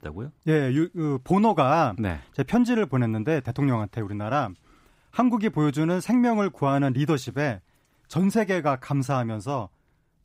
예, 보너가 네, 보오가 편지를 보냈는데 대통령한테 우리나라 한국이 보여주는 생명을 구하는 리더십에 전 세계가 감사하면서